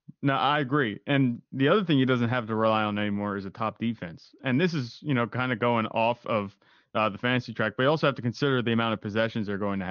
No, I agree. And the other thing he doesn't have to rely on anymore is a top defense. And this is, you know, kind of going off of uh, the fantasy track, but you also have to consider the amount of possessions they're going to